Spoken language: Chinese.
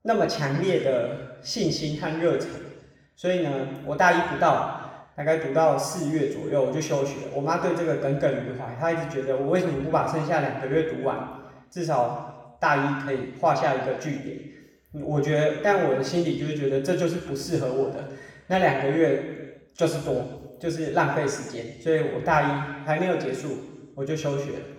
那么强烈的信心和热忱。所以呢，我大一不到，大概读到四月左右，我就休学。我妈对这个耿耿于怀，她一直觉得我为什么不把剩下两个月读完，至少大一可以画下一个句点。我觉得，但我的心里就是觉得这就是不适合我的，那两个月就是多，就是浪费时间。所以我大一还没有结束，我就休学